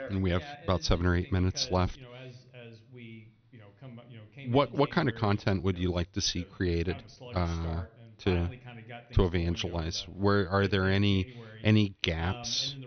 and we have about seven or eight minutes left. what What kind of content would you like to see created uh, to to evangelize? Where are there any any gaps